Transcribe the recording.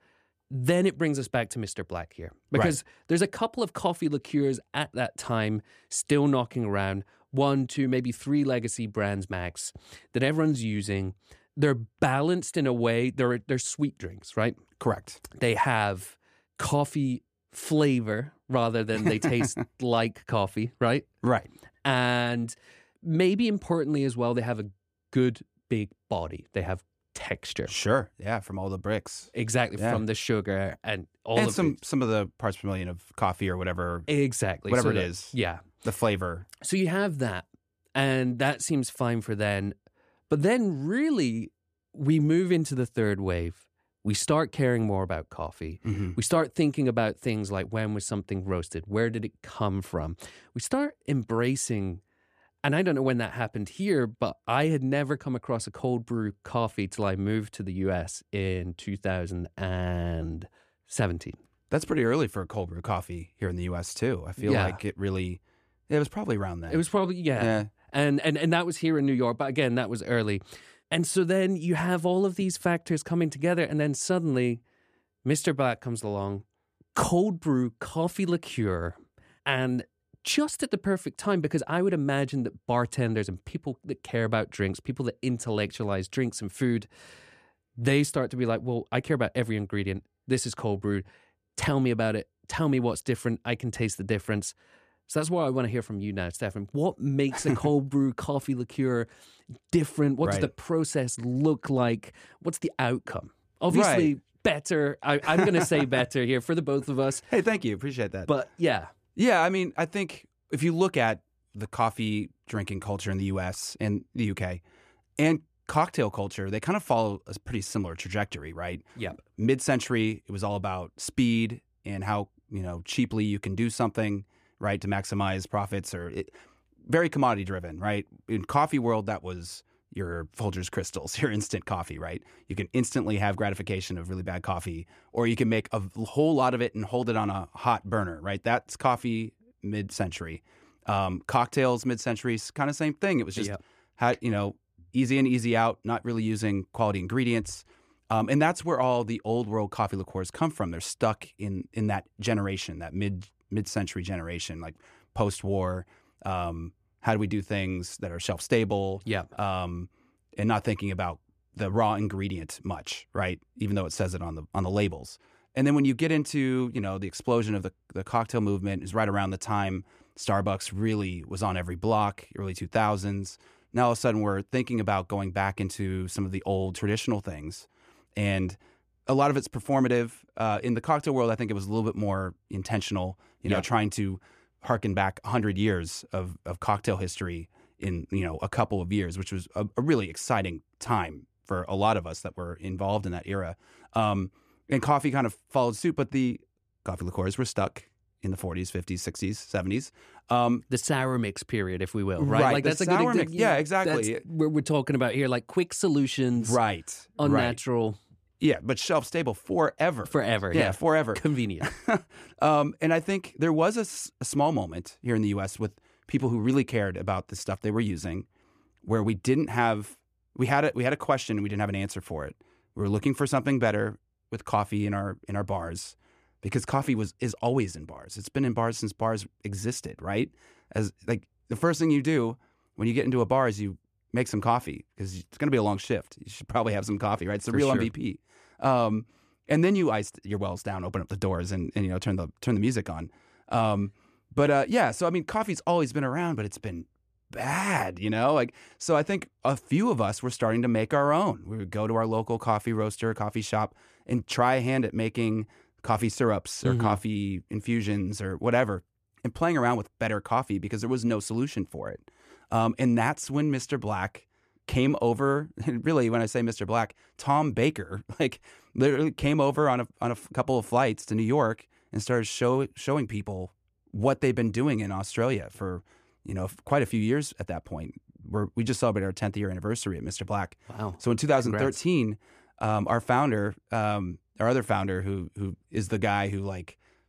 then it brings us back to mr black here because right. there's a couple of coffee liqueurs at that time still knocking around one two maybe three legacy brands max that everyone's using they're balanced in a way. They're they're sweet drinks, right? Correct. They have coffee flavor rather than they taste like coffee, right? Right. And maybe importantly as well, they have a good big body. They have texture. Sure. Yeah. From all the bricks. Exactly. Yeah. From the sugar and all. And of some the, some of the parts per million of coffee or whatever. Exactly. Whatever so it the, is. Yeah. The flavor. So you have that, and that seems fine for then. But then really we move into the third wave. We start caring more about coffee. Mm-hmm. We start thinking about things like when was something roasted? Where did it come from? We start embracing and I don't know when that happened here, but I had never come across a cold brew coffee till I moved to the US in two thousand and seventeen. That's pretty early for a cold brew coffee here in the US too. I feel yeah. like it really it was probably around then. It was probably yeah. yeah. And, and and that was here in new york but again that was early and so then you have all of these factors coming together and then suddenly mr black comes along cold brew coffee liqueur and just at the perfect time because i would imagine that bartenders and people that care about drinks people that intellectualize drinks and food they start to be like well i care about every ingredient this is cold brew tell me about it tell me what's different i can taste the difference so that's why I want to hear from you now, Stefan. What makes a cold brew coffee liqueur different? What's right. the process look like? What's the outcome? Obviously right. better. I, I'm gonna say better here for the both of us. Hey, thank you. Appreciate that. But yeah. Yeah, I mean I think if you look at the coffee drinking culture in the US and the UK and cocktail culture, they kind of follow a pretty similar trajectory, right? Yep. Mid century, it was all about speed and how, you know, cheaply you can do something. Right to maximize profits or it, very commodity driven, right? In coffee world, that was your Folgers crystals, your instant coffee, right? You can instantly have gratification of really bad coffee, or you can make a whole lot of it and hold it on a hot burner, right? That's coffee mid-century, um, cocktails mid-century, kind of same thing. It was just yeah. you know easy in, easy out, not really using quality ingredients, um, and that's where all the old-world coffee liqueurs come from. They're stuck in in that generation, that mid. Mid-century generation, like post-war, um, how do we do things that are shelf-stable? Yeah, um, and not thinking about the raw ingredient much, right? Even though it says it on the on the labels. And then when you get into, you know, the explosion of the the cocktail movement is right around the time Starbucks really was on every block, early two thousands. Now all of a sudden, we're thinking about going back into some of the old traditional things, and. A lot of it's performative. Uh, in the cocktail world, I think it was a little bit more intentional, you know, yeah. trying to harken back hundred years of, of cocktail history in you know a couple of years, which was a, a really exciting time for a lot of us that were involved in that era. Um, and coffee kind of followed suit, but the coffee liqueurs were stuck in the forties, fifties, sixties, seventies—the um, sour mix period, if we will, right? right. Like the that's sour a good, mix. The, yeah, yeah, exactly. That's what we're talking about here like quick solutions, right? Unnatural. Right. Yeah, but shelf stable forever. Forever. Yeah, yeah. forever. Convenient. um and I think there was a, s- a small moment here in the US with people who really cared about the stuff they were using where we didn't have we had a we had a question, and we didn't have an answer for it. We were looking for something better with coffee in our in our bars because coffee was is always in bars. It's been in bars since bars existed, right? As like the first thing you do when you get into a bar is you make some coffee because it's going to be a long shift you should probably have some coffee right it's a For real sure. mvp um, and then you ice your wells down open up the doors and, and you know turn the, turn the music on um, but uh, yeah so i mean coffee's always been around but it's been bad you know like so i think a few of us were starting to make our own we would go to our local coffee roaster coffee shop and try a hand at making coffee syrups or mm-hmm. coffee infusions or whatever and playing around with better coffee because there was no solution for it, um, and that's when Mister Black came over. And really, when I say Mister Black, Tom Baker, like literally, came over on a on a f- couple of flights to New York and started showing showing people what they've been doing in Australia for you know f- quite a few years. At that point, We're, we just celebrated our tenth year anniversary at Mister Black. Wow! So in 2013, um, our founder, um, our other founder, who who is the guy who like